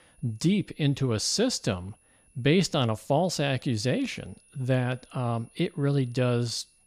deep into a system based on a false accusation that um, it really does